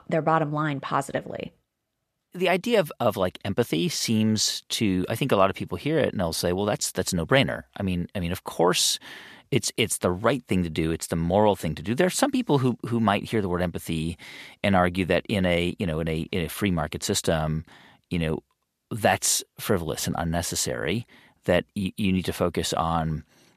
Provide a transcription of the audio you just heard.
their bottom line positively. The idea of, of like empathy seems to i think a lot of people hear it and they'll say well that's that's no brainer i mean i mean of course it's it's the right thing to do it's the moral thing to do there are some people who who might hear the word empathy and argue that in a you know in a in a free market system you know that's frivolous and unnecessary that you, you need to focus on